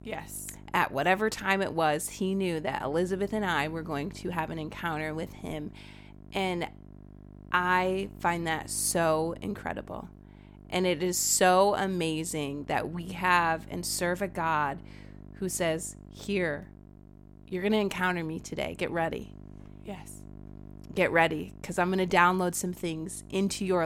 Yes. At whatever time it was, He knew that Elizabeth and I were going to have an encounter with Him. And I find that so incredible and it is so amazing that we have and serve a god who says here you're going to encounter me today get ready yes get ready cuz i'm going to download some things into your